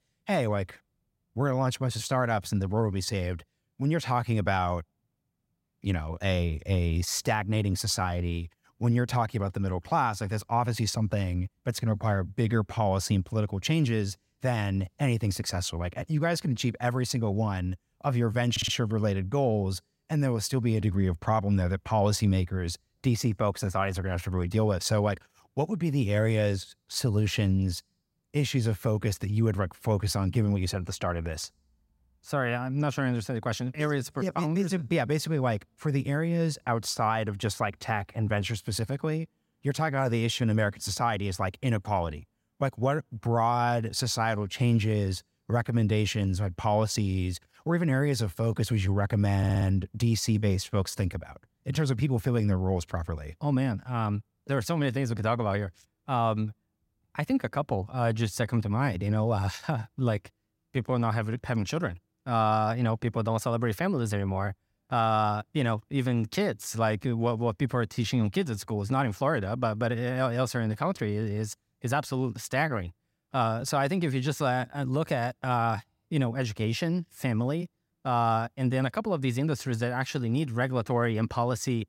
hey, like we're going to launch a bunch of startups and the world will be saved. When you're talking about, you know, a a stagnating society. When you're talking about the middle class, like there's obviously something that's gonna require bigger policy and political changes than anything successful. Like you guys can achieve every single one of your venture related goals, and there will still be a degree of problem there that policymakers, DC folks, as audience are gonna have to really deal with. So, like, what would be the areas, solutions, issues of focus that you would like, focus on, given what you said at the start of this? Sorry, I'm not sure I understand the question. Areas, for yeah, b- yeah, basically like for the areas outside of just like tech and venture specifically, you're talking about the issue in American society is like inequality. Like, what broad societal changes, recommendations, like policies, or even areas of focus would you recommend DC-based folks think about in terms of people filling their roles properly? Oh man, um, there are so many things we could talk about here. Um, I think a couple uh, just that come to mind. You know, uh, like people not having, having children. Uh, you know, people don't celebrate families anymore. Uh, you know, even kids, like what, what people are teaching kids at school is not in Florida, but, but elsewhere in the country is, is absolutely staggering. Uh, so I think if you just uh, look at, uh, you know, education, family, uh, and then a couple of these industries that actually need regulatory and policy,